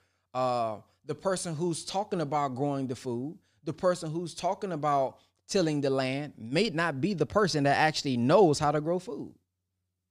Uh, the person who's talking about growing the food the person who's talking about tilling the land may not be the person that actually knows how to grow food